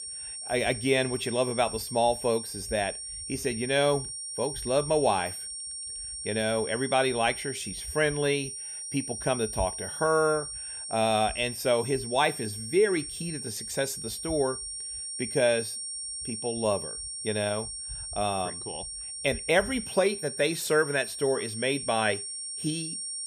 I, again, what you love about the small folks is that he said, you know, folks love my wife. You know, everybody likes her. She's friendly. People come to talk to her, uh, and so his wife is very key to the success of the store because people love her. You know, uh, pretty cool. And every plate that they serve in that store is made by he